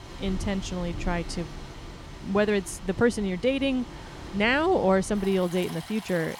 intentionally try to whether it's the person you're dating now or somebody you'll date in the future